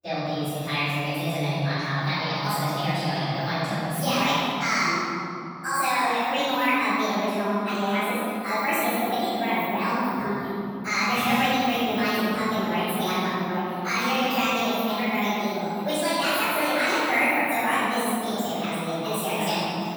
build these entire experiences and then on top of that be like, also, there's an ARG going on. Go find the totems. Yeah, right. Um, also, uh, we've got three more of the original idea houses. Uh, the first is the Wicked Growth Realm of the Pumpkin. Uh, there's no breaking free from the vines of the pumpkin lord it's me i'm the pumpkin lord uh, here to entrap you in his ever-growing evil which like that sounds silly but i have heard for so far that this is people's favorite house of the year and the scariest okay. one